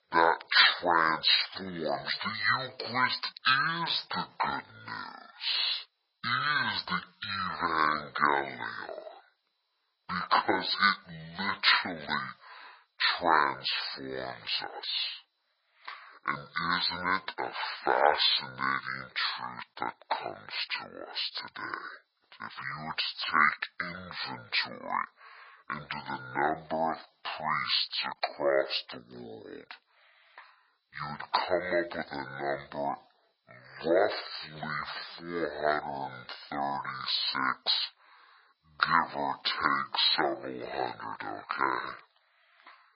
that transforms. The Eucharist is the good news, is the evangelion, because it literally transforms us. And isn't it a fascinating truth that comes to us today? If you were to take inventory into the number of priests across the world, you would come up with a number roughly 436, give or take several hundred, okay?